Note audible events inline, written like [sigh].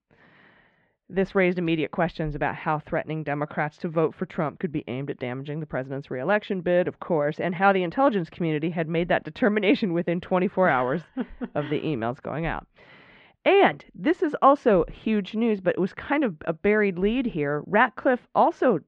This raised immediate questions about how threatening Democrats to vote for Trump could be aimed at damaging the president's reelection bid, of course, and how the intelligence community had made that determination within 24 hours [laughs] of the emails going out. And this is also huge news, but it was kind of a buried lead here. Ratcliffe also,